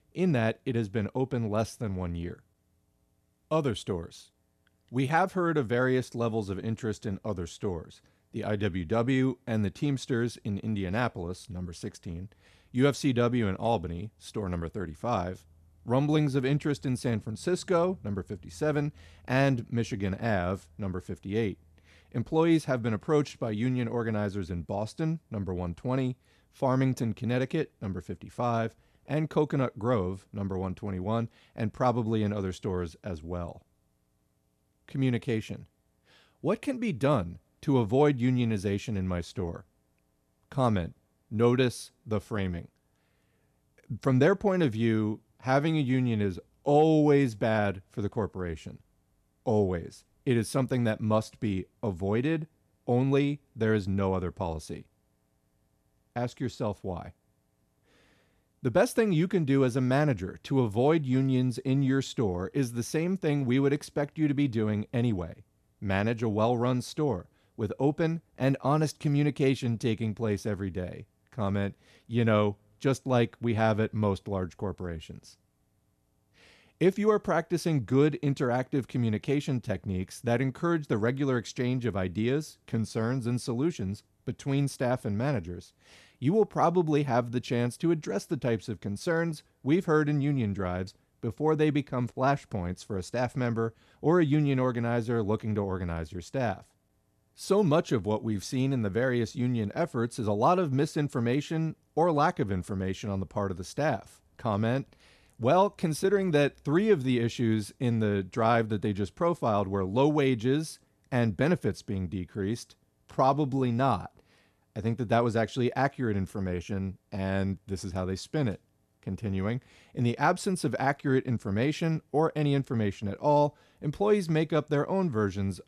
in that it has been open less than one year. Other stores. We have heard of various levels of interest in other stores. The IWW and the Teamsters in Indianapolis, number 16. UFCW in Albany, store number 35. Rumblings of interest in San Francisco, number 57. And Michigan Ave, number 58. Employees have been approached by union organizers in Boston, number 120. Farmington, Connecticut, number 55. And Coconut Grove, number 121. And probably in other stores as well. Communication. What can be done to avoid unionization in my store? Comment. Notice the framing. From their point of view, having a union is always bad for the corporation. Always. It is something that must be avoided, only there is no other policy. Ask yourself why. The best thing you can do as a manager to avoid unions in your store is the same thing we would expect you to be doing anyway manage a well run store with open and honest communication taking place every day. Comment, you know, just like we have at most large corporations. If you are practicing good interactive communication techniques that encourage the regular exchange of ideas, concerns, and solutions between staff and managers, you will probably have the chance to address the types of concerns we've heard in union drives before they become flashpoints for a staff member or a union organizer looking to organize your staff. So much of what we've seen in the various union efforts is a lot of misinformation or lack of information on the part of the staff. Comment Well, considering that three of the issues in the drive that they just profiled were low wages and benefits being decreased, probably not. I think that that was actually accurate information, and this is how they spin it. Continuing, in the absence of accurate information or any information at all, employees make up their own versions